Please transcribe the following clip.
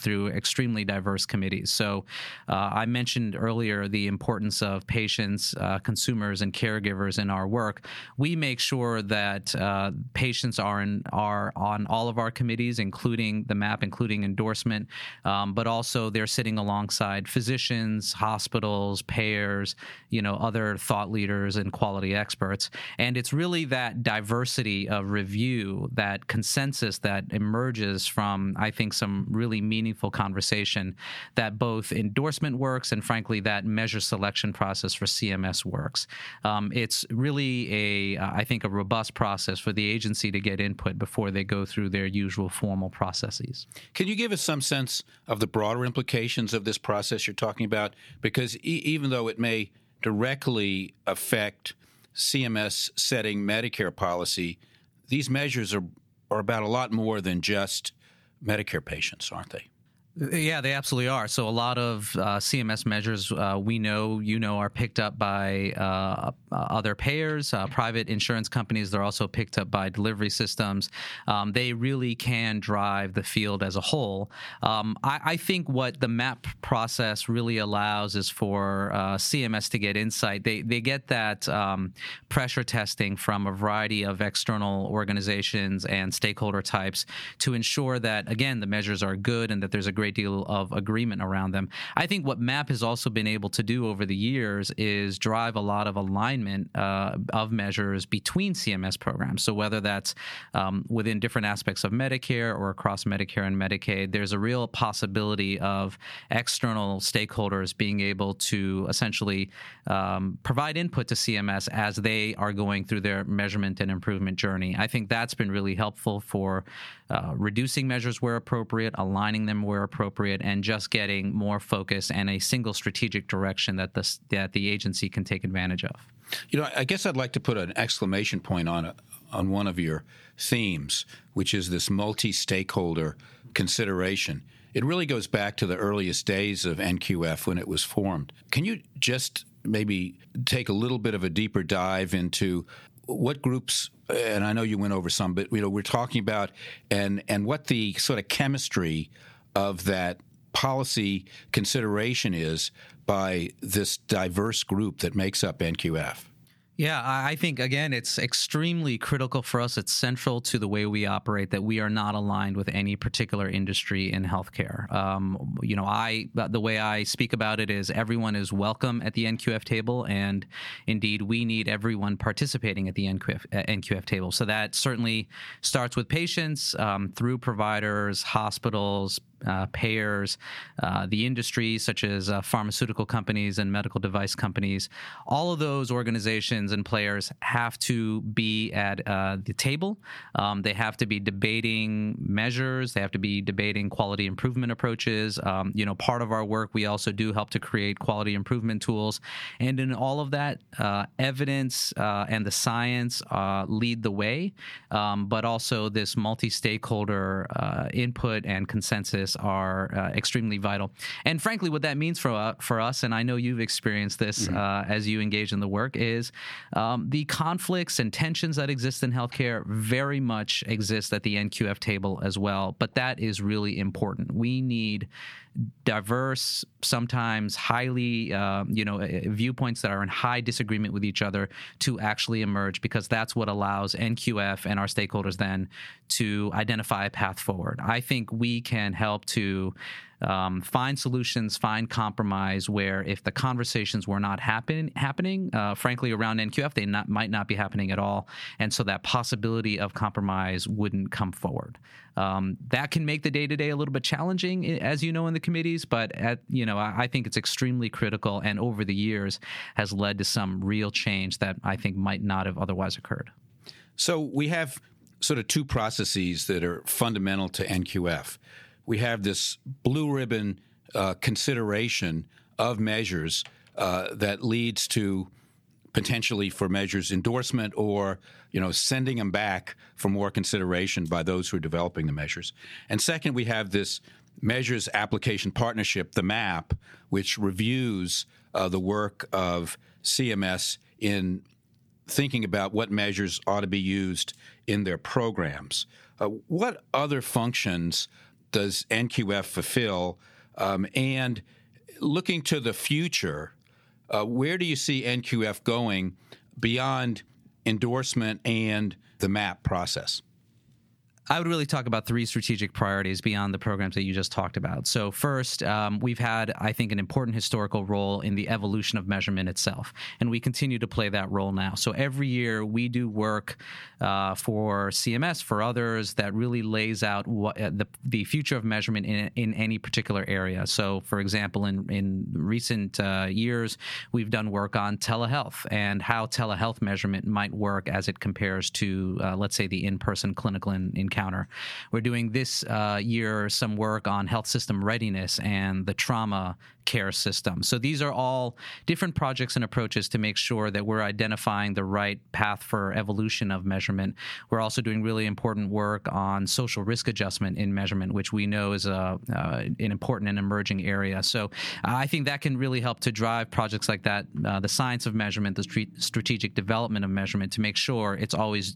through extremely diverse committees. So. Uh, I mentioned earlier the importance of patients, uh, consumers, and caregivers in our work. We make sure that uh, patients are in, are on all of our committees, including the MAP, including endorsement, um, but also they're sitting alongside physicians, hospitals, payers you know, other thought leaders and quality experts. and it's really that diversity of review, that consensus that emerges from, i think, some really meaningful conversation that both endorsement works and frankly that measure selection process for cms works. Um, it's really a, i think, a robust process for the agency to get input before they go through their usual formal processes. can you give us some sense of the broader implications of this process you're talking about? because e- even though it may, Directly affect CMS setting Medicare policy. These measures are are about a lot more than just Medicare patients, aren't they? Yeah, they absolutely are. So a lot of uh, CMS measures uh, we know, you know, are picked up by. Uh, uh, other payers, uh, private insurance companies, they're also picked up by delivery systems. Um, they really can drive the field as a whole. Um, I, I think what the MAP process really allows is for uh, CMS to get insight. They, they get that um, pressure testing from a variety of external organizations and stakeholder types to ensure that, again, the measures are good and that there's a great deal of agreement around them. I think what MAP has also been able to do over the years is drive a lot of alignment. Uh, of measures between CMS programs. So whether that's um, within different aspects of Medicare or across Medicare and Medicaid, there's a real possibility of external stakeholders being able to essentially um, provide input to CMS as they are going through their measurement and improvement journey. I think that's been really helpful for uh, reducing measures where appropriate, aligning them where appropriate, and just getting more focus and a single strategic direction that the that the agency can take advantage of. You know, I guess I'd like to put an exclamation point on a, on one of your themes, which is this multi-stakeholder consideration. It really goes back to the earliest days of NQF when it was formed. Can you just maybe take a little bit of a deeper dive into what groups, and I know you went over some, but you know, we're talking about and and what the sort of chemistry of that policy consideration is by this diverse group that makes up nqf yeah i think again it's extremely critical for us it's central to the way we operate that we are not aligned with any particular industry in healthcare um, you know i the way i speak about it is everyone is welcome at the nqf table and indeed we need everyone participating at the nqf, NQF table so that certainly starts with patients um, through providers hospitals uh, payers uh, the industries, such as uh, pharmaceutical companies and medical device companies, all of those organizations and players have to be at uh, the table. Um, they have to be debating measures. They have to be debating quality improvement approaches. Um, you know, part of our work, we also do help to create quality improvement tools. And in all of that, uh, evidence uh, and the science uh, lead the way. Um, but also, this multi-stakeholder uh, input and consensus are uh, extremely vital. And frankly, what that means for uh, for us, and I know you've experienced this uh, as you engage in the work, is um, the conflicts and tensions that exist in healthcare very much exist at the NQF table as well. But that is really important. We need diverse, sometimes highly, uh, you know, viewpoints that are in high disagreement with each other to actually emerge, because that's what allows NQF and our stakeholders then to identify a path forward. I think we can help to. Um, find solutions, find compromise. Where if the conversations were not happen, happening, uh, frankly, around NQF, they not, might not be happening at all, and so that possibility of compromise wouldn't come forward. Um, that can make the day to day a little bit challenging, as you know in the committees. But at, you know, I, I think it's extremely critical, and over the years has led to some real change that I think might not have otherwise occurred. So we have sort of two processes that are fundamental to NQF. We have this blue ribbon uh, consideration of measures uh, that leads to potentially for measures endorsement or you know, sending them back for more consideration by those who are developing the measures. And second, we have this Measures Application Partnership, the MAP, which reviews uh, the work of CMS in thinking about what measures ought to be used in their programs. Uh, what other functions? Does NQF fulfill? Um, and looking to the future, uh, where do you see NQF going beyond endorsement and the MAP process? I would really talk about three strategic priorities beyond the programs that you just talked about. So, first, um, we've had, I think, an important historical role in the evolution of measurement itself. And we continue to play that role now. So, every year we do work. Uh, for cms for others that really lays out what, uh, the, the future of measurement in, in any particular area so for example in, in recent uh, years we've done work on telehealth and how telehealth measurement might work as it compares to uh, let's say the in-person clinical in- encounter we're doing this uh, year some work on health system readiness and the trauma Care system. So these are all different projects and approaches to make sure that we're identifying the right path for evolution of measurement. We're also doing really important work on social risk adjustment in measurement, which we know is a uh, an important and emerging area. So I think that can really help to drive projects like that, uh, the science of measurement, the st- strategic development of measurement, to make sure it's always uh,